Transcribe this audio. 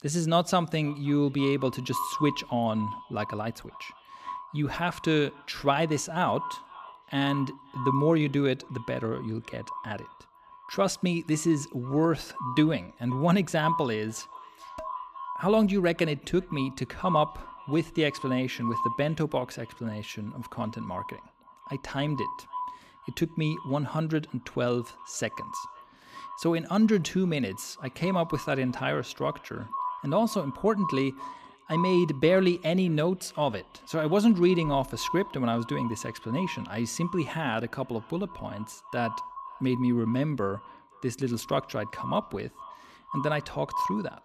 this is not something you'll be able to just switch on like a light switch. You have to try this out. And the more you do it, the better you'll get at it. Trust me, this is worth doing. And one example is how long do you reckon it took me to come up with the explanation, with the bento box explanation of content marketing? I timed it. It took me 112 seconds. So, in under two minutes, I came up with that entire structure. And also importantly, I made barely any notes of it. So I wasn't reading off a script when I was doing this explanation. I simply had a couple of bullet points that made me remember this little structure I'd come up with. And then I talked through